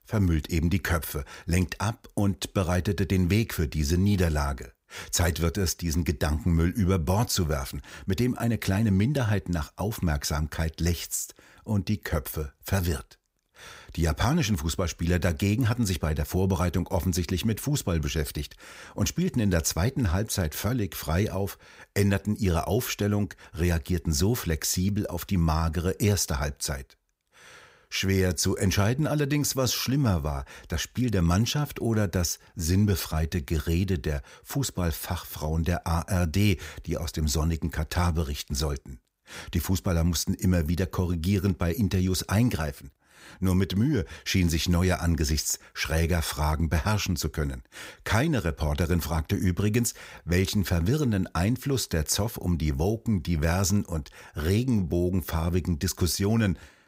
vermüllt eben die Köpfe, lenkt ab und bereitete den Weg für diese Niederlage. Zeit wird es, diesen Gedankenmüll über Bord zu werfen, mit dem eine kleine Minderheit nach Aufmerksamkeit lechzt und die Köpfe verwirrt. Die japanischen Fußballspieler dagegen hatten sich bei der Vorbereitung offensichtlich mit Fußball beschäftigt und spielten in der zweiten Halbzeit völlig frei auf, änderten ihre Aufstellung, reagierten so flexibel auf die magere erste Halbzeit. Schwer zu entscheiden allerdings, was schlimmer war das Spiel der Mannschaft oder das sinnbefreite Gerede der Fußballfachfrauen der ARD, die aus dem sonnigen Katar berichten sollten. Die Fußballer mussten immer wieder korrigierend bei Interviews eingreifen. Nur mit Mühe schien sich neue angesichts schräger Fragen beherrschen zu können. Keine Reporterin fragte übrigens, welchen verwirrenden Einfluss der Zoff um die woken, diversen und regenbogenfarbigen Diskussionen